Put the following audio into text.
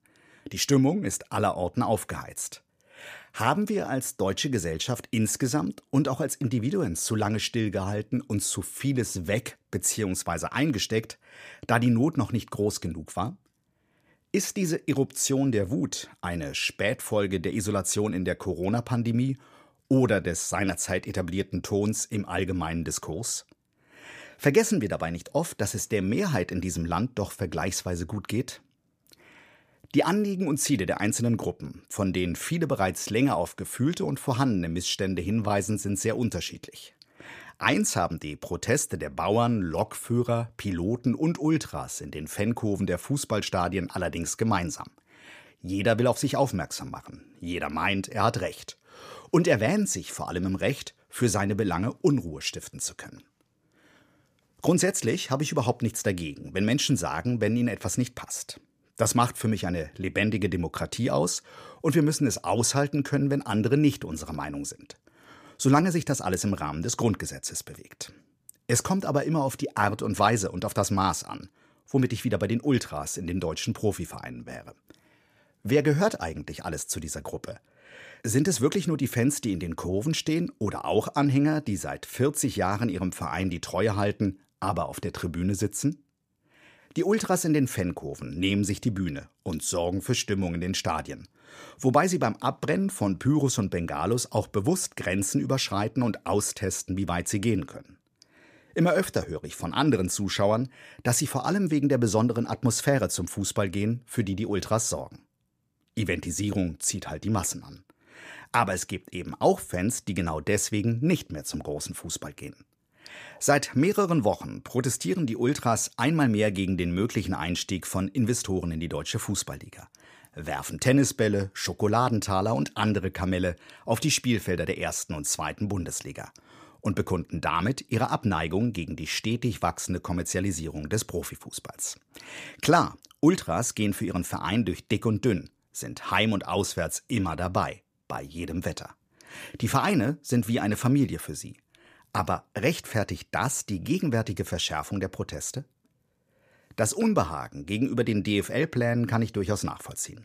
Die Stimmung ist aller Orten aufgeheizt. Haben wir als deutsche Gesellschaft insgesamt und auch als Individuen zu lange stillgehalten und zu vieles weg bzw. eingesteckt, da die Not noch nicht groß genug war? Ist diese Eruption der Wut eine Spätfolge der Isolation in der Corona-Pandemie oder des seinerzeit etablierten Tons im allgemeinen Diskurs? Vergessen wir dabei nicht oft, dass es der Mehrheit in diesem Land doch vergleichsweise gut geht? Die Anliegen und Ziele der einzelnen Gruppen, von denen viele bereits länger auf gefühlte und vorhandene Missstände hinweisen, sind sehr unterschiedlich. Eins haben die Proteste der Bauern, Lokführer, Piloten und Ultras in den Fankoven der Fußballstadien allerdings gemeinsam: Jeder will auf sich aufmerksam machen, jeder meint, er hat recht, und er wähnt sich vor allem im Recht, für seine Belange Unruhe stiften zu können. Grundsätzlich habe ich überhaupt nichts dagegen, wenn Menschen sagen, wenn ihnen etwas nicht passt. Das macht für mich eine lebendige Demokratie aus, und wir müssen es aushalten können, wenn andere nicht unserer Meinung sind solange sich das alles im Rahmen des Grundgesetzes bewegt. Es kommt aber immer auf die Art und Weise und auf das Maß an, womit ich wieder bei den Ultras in den deutschen Profivereinen wäre. Wer gehört eigentlich alles zu dieser Gruppe? Sind es wirklich nur die Fans, die in den Kurven stehen, oder auch Anhänger, die seit 40 Jahren ihrem Verein die Treue halten, aber auf der Tribüne sitzen? Die Ultras in den Fankurven nehmen sich die Bühne und sorgen für Stimmung in den Stadien. Wobei sie beim Abbrennen von Pyrrhus und Bengalus auch bewusst Grenzen überschreiten und austesten, wie weit sie gehen können. Immer öfter höre ich von anderen Zuschauern, dass sie vor allem wegen der besonderen Atmosphäre zum Fußball gehen, für die die Ultras sorgen. Eventisierung zieht halt die Massen an. Aber es gibt eben auch Fans, die genau deswegen nicht mehr zum großen Fußball gehen. Seit mehreren Wochen protestieren die Ultras einmal mehr gegen den möglichen Einstieg von Investoren in die deutsche Fußballliga, werfen Tennisbälle, Schokoladentaler und andere Kamelle auf die Spielfelder der ersten und zweiten Bundesliga und bekunden damit ihre Abneigung gegen die stetig wachsende Kommerzialisierung des Profifußballs. Klar, Ultras gehen für ihren Verein durch dick und dünn, sind heim und auswärts immer dabei, bei jedem Wetter. Die Vereine sind wie eine Familie für sie. Aber rechtfertigt das die gegenwärtige Verschärfung der Proteste? Das Unbehagen gegenüber den DFL-Plänen kann ich durchaus nachvollziehen.